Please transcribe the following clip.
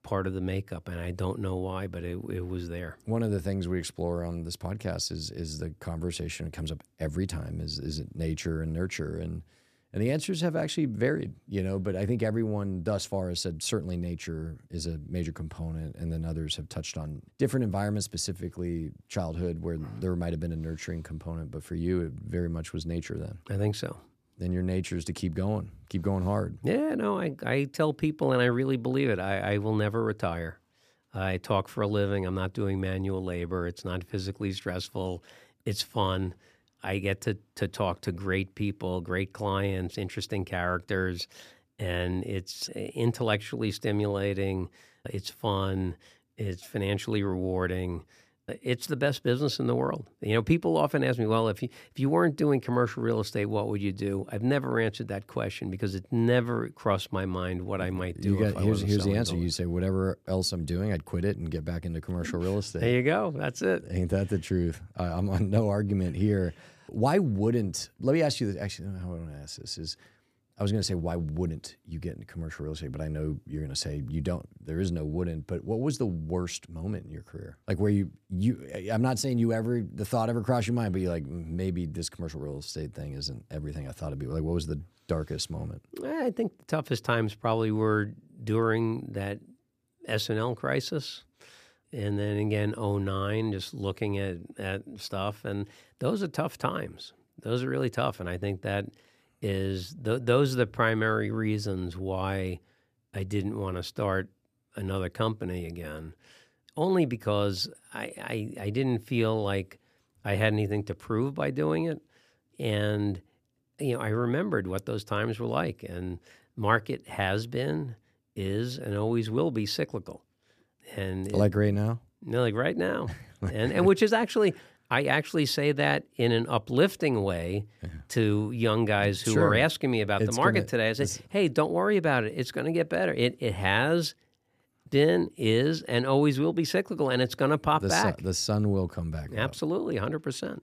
part of the makeup and i don't know why but it, it was there one of the things we explore on this podcast is, is the conversation that comes up every time is is it nature and nurture and and the answers have actually varied you know but i think everyone thus far has said certainly nature is a major component and then others have touched on different environments specifically childhood where mm. there might have been a nurturing component but for you it very much was nature then i think so then your nature is to keep going, keep going hard. Yeah, no, I, I tell people, and I really believe it I, I will never retire. I talk for a living. I'm not doing manual labor. It's not physically stressful. It's fun. I get to, to talk to great people, great clients, interesting characters, and it's intellectually stimulating. It's fun. It's financially rewarding it's the best business in the world you know people often ask me well if you, if you weren't doing commercial real estate what would you do i've never answered that question because it never crossed my mind what i might do got, if I here's, the, here's the answer going. you say whatever else i'm doing i'd quit it and get back into commercial real estate there you go that's it ain't that the truth uh, i'm on no argument here why wouldn't let me ask you this actually i don't know how i'm going to ask this is I was going to say, why wouldn't you get into commercial real estate? But I know you're going to say you don't. There is no wouldn't. But what was the worst moment in your career? Like, where you, you, I'm not saying you ever, the thought ever crossed your mind, but you're like, maybe this commercial real estate thing isn't everything I thought it'd be. Like, what was the darkest moment? I think the toughest times probably were during that SNL crisis. And then again, 09, just looking at, at stuff. And those are tough times. Those are really tough. And I think that, is th- those are the primary reasons why I didn't want to start another company again? Only because I, I I didn't feel like I had anything to prove by doing it, and you know I remembered what those times were like. And market has been, is, and always will be cyclical. And like it, right now, no, like right now, and and which is actually. I actually say that in an uplifting way yeah. to young guys who sure. are asking me about it's the market gonna, today. I say, it's, "Hey, don't worry about it. It's going to get better. It, it has, been, is, and always will be cyclical, and it's going to pop the back. Sun, the sun will come back. Absolutely, one hundred percent."